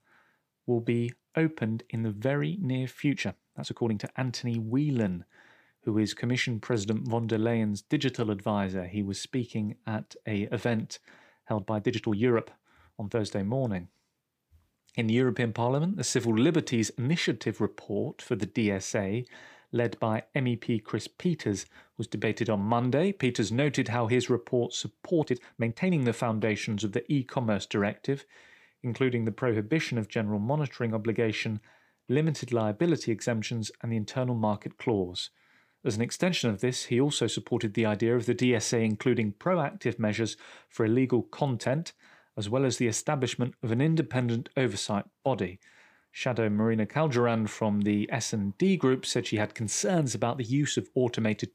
will be opened in the very near future. That's according to Anthony Whelan, who is Commission President von der Leyen's digital advisor. He was speaking at an event held by Digital Europe on Thursday morning. In the European Parliament, the Civil Liberties Initiative report for the DSA, led by MEP Chris Peters, was debated on Monday. Peters noted how his report supported maintaining the foundations of the e-commerce directive, including the prohibition of general monitoring obligation limited liability exemptions and the internal market clause as an extension of this he also supported the idea of the dsa including proactive measures for illegal content as well as the establishment of an independent oversight body shadow marina calderan from the sd group said she had concerns about the use of automated